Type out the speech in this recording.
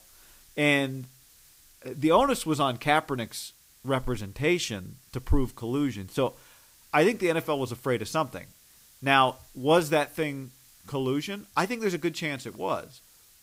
and the onus was on Kaepernick's representation to prove collusion. So, I think the NFL was afraid of something. Now, was that thing collusion? I think there's a good chance it was,